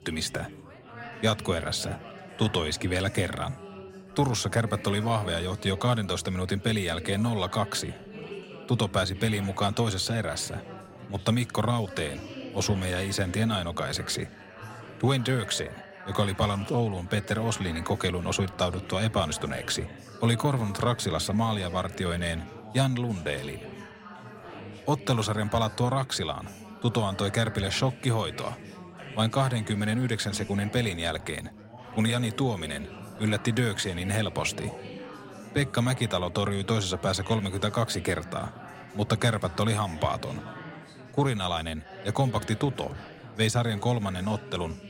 Jatkoerässä tuto iski vielä kerran. Turussa kärpät oli vahvea johti jo 12 minuutin pelin jälkeen 0-2. Tuto pääsi peliin mukaan toisessa erässä, mutta Mikko Rauteen osui meidän isäntien ainokaiseksi. Dwayne Dirkseen, joka oli palannut Ouluun Peter Oslinin kokeilun osoittauduttua epäonnistuneeksi, oli korvanut Raksilassa maalia Jan Lundelin. Ottelusarjan palattua Raksilaan tuto antoi Kärpille shokkihoitoa. Vain 29 sekunnin pelin jälkeen, kun Jani Tuominen yllätti niin helposti. Pekka Mäkitalo torjui toisessa päässä 32 kertaa, mutta kärpät oli hampaaton kurinalainen ja kompakti tuto vei sarjan kolmannen ottelun